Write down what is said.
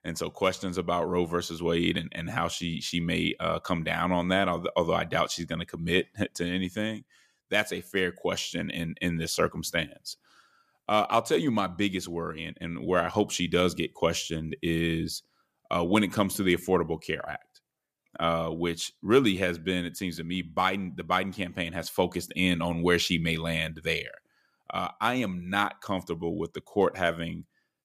And so questions about Roe versus Wade and, and how she she may uh, come down on that, although I doubt she's going to commit to anything. That's a fair question in, in this circumstance. Uh, I'll tell you my biggest worry, and, and where I hope she does get questioned, is uh, when it comes to the Affordable Care Act, uh, which really has been, it seems to me, Biden the Biden campaign has focused in on where she may land. There, uh, I am not comfortable with the court having